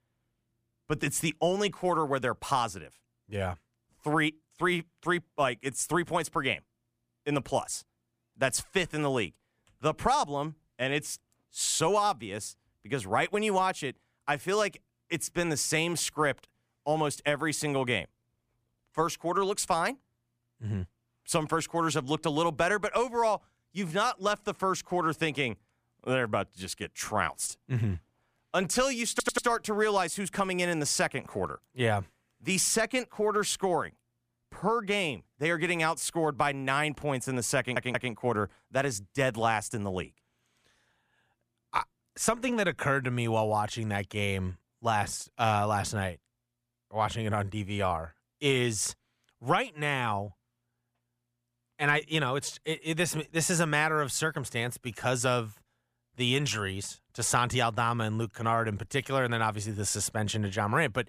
but it's the only quarter where they're positive. Yeah. Three. Three, three, like it's three points per game in the plus. That's fifth in the league. The problem, and it's so obvious because right when you watch it, I feel like it's been the same script almost every single game. First quarter looks fine. Mm-hmm. Some first quarters have looked a little better, but overall, you've not left the first quarter thinking they're about to just get trounced mm-hmm. until you start to realize who's coming in in the second quarter. Yeah. The second quarter scoring. Per game, they are getting outscored by nine points in the second quarter. That is dead last in the league. Uh, something that occurred to me while watching that game last uh, last night, watching it on DVR, is right now, and I you know it's it, it, this this is a matter of circumstance because of the injuries to Santi Aldama and Luke Kennard in particular, and then obviously the suspension to John Morant. But